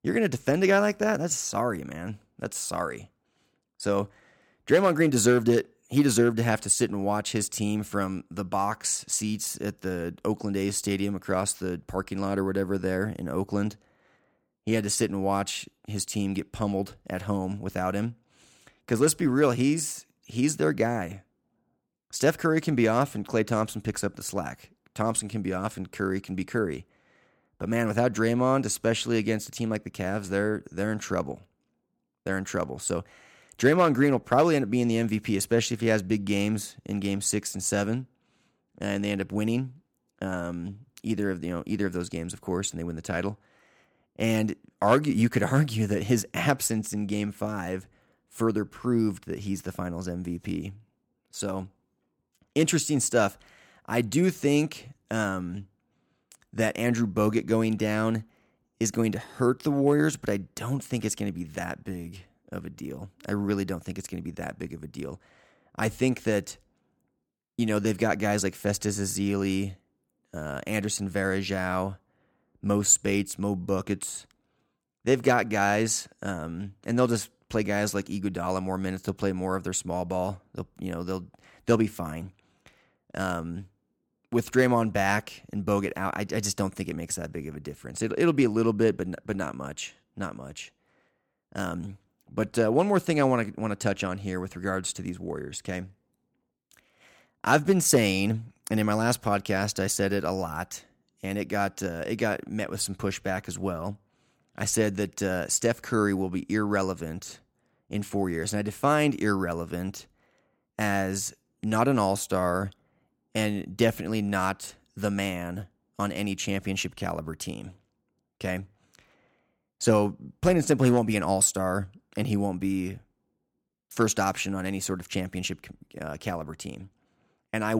You're going to defend a guy like that? That's sorry, man. That's sorry. So Draymond Green deserved it. He deserved to have to sit and watch his team from the box seats at the Oakland A's stadium across the parking lot or whatever there in Oakland. He had to sit and watch his team get pummeled at home without him. Cause let's be real, he's he's their guy. Steph Curry can be off and Clay Thompson picks up the slack. Thompson can be off and Curry can be Curry. But man, without Draymond, especially against a team like the Cavs, they're they're in trouble. They're in trouble. So Draymond Green will probably end up being the MVP, especially if he has big games in Game Six and Seven, and they end up winning um, either of the, you know, either of those games, of course, and they win the title. And argue, you could argue that his absence in Game Five further proved that he's the Finals MVP. So interesting stuff. I do think um, that Andrew Bogut going down is going to hurt the Warriors, but I don't think it's going to be that big of a deal. I really don't think it's going to be that big of a deal. I think that you know, they've got guys like Festus Ezeli, uh Anderson Varejao, Mo Spates Mo Buckets. They've got guys um and they'll just play guys like Iguodala more minutes. They'll play more of their small ball. They you know, they'll they'll be fine. Um with Draymond back and Bogut out, I, I just don't think it makes that big of a difference. It will be a little bit but not, but not much. Not much. Um mm-hmm. But uh, one more thing I want to want to touch on here with regards to these warriors, okay? I've been saying, and in my last podcast I said it a lot, and it got, uh, it got met with some pushback as well. I said that uh, Steph Curry will be irrelevant in four years, and I defined irrelevant as not an All Star and definitely not the man on any championship caliber team, okay? So, plain and simply, he won't be an All Star. And he won't be first option on any sort of championship uh, caliber team. And I